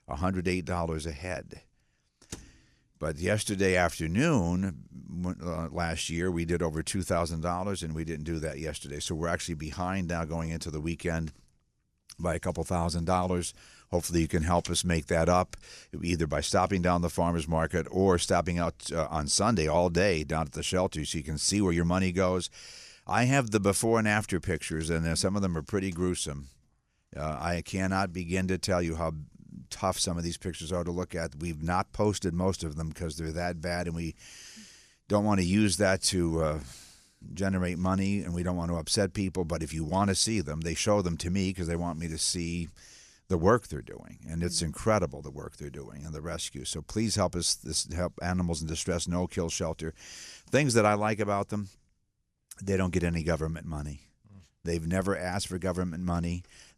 $108 ahead. But yesterday afternoon uh, last year, we did over $2,000 and we didn't do that yesterday. So we're actually behind now going into the weekend by a couple thousand dollars. Hopefully, you can help us make that up either by stopping down the farmer's market or stopping out uh, on Sunday all day down at the shelter so you can see where your money goes. I have the before and after pictures and uh, some of them are pretty gruesome. Uh, I cannot begin to tell you how. Tough some of these pictures are to look at. We've not posted most of them because they're that bad, and we don't want to use that to uh, generate money, and we don't want to upset people. But if you want to see them, they show them to me because they want me to see the work they're doing. And it's incredible the work they're doing and the rescue. So please help us this help animals in distress, no kill shelter. Things that I like about them, they don't get any government money. They've never asked for government money.